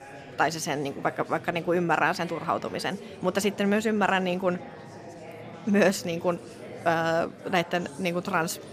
tai se sen, niin kuin, vaikka, vaikka niin kuin ymmärrän sen turhautumisen. Mutta sitten myös ymmärrän niin kuin, myös niin kuin, näitten öö, näiden niin kuin trans